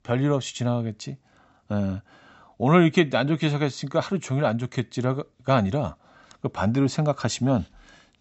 별일 없이 지나가겠지? 에, 오늘 이렇게 안 좋게 시작했으니까 하루 종일 안 좋겠지라가 아니라 그 반대로 생각하시면